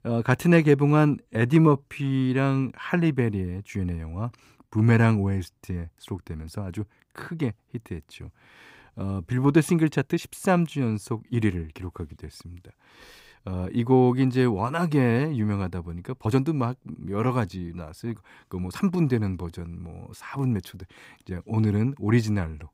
어, 같은 해 개봉한 에디머피랑 할리베리의 주연의 영화 '부메랑' o 스 t 에 수록되면서 아주 크게 히트했죠. 어, 빌보드 싱글 차트 13주 연속 1위를 기록하기도 했습니다. 어, 이 곡이 이제 워낙에 유명하다 보니까 버전도 막 여러 가지 나왔어요. 그뭐 3분 되는 버전, 뭐 4분 몇초들 이제 오늘은